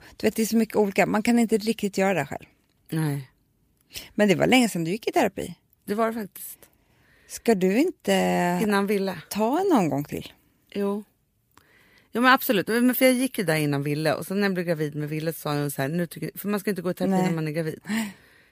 du vet, det är så mycket olika. Man kan inte riktigt göra det själv. Nej. Men det var länge sedan du gick i terapi. Det var det faktiskt. Ska du inte Innan ta en gång till? Jo. Ja, men absolut, men För jag gick ju där innan Ville och sen när jag blev gravid med Ville sa hon så här, nu jag, för man ska inte gå i terapi Nej. när man är gravid.